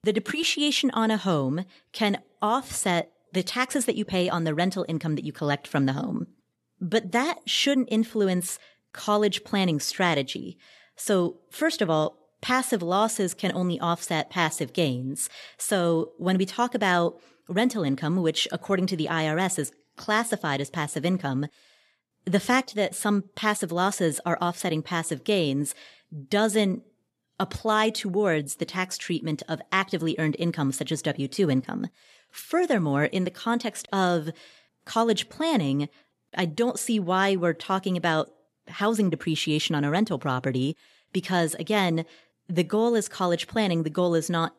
the depreciation on a home can offset the taxes that you pay on the rental income that you collect from the home. But that shouldn't influence College planning strategy. So first of all, passive losses can only offset passive gains. So when we talk about rental income, which according to the IRS is classified as passive income, the fact that some passive losses are offsetting passive gains doesn't apply towards the tax treatment of actively earned income, such as W-2 income. Furthermore, in the context of college planning, I don't see why we're talking about housing depreciation on a rental property, because again, the goal is college planning. The goal is not